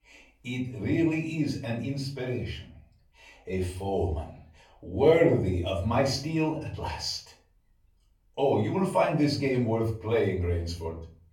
It really is an inspiration, a foeman worthy of my steel at last. Oh, you will find this game worth playing, Rainsford